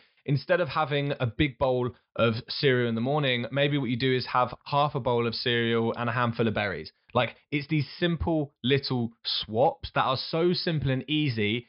Instead of having a big bowl of cereal in the morning, maybe what you do is have half a bowl of cereal and a handful of berries. Like it's these simple little swaps that are so simple and easy